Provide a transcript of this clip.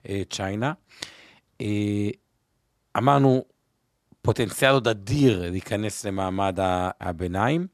אמרנו, פוטנציאל עוד אדיר להיכנס למעמד הביניים,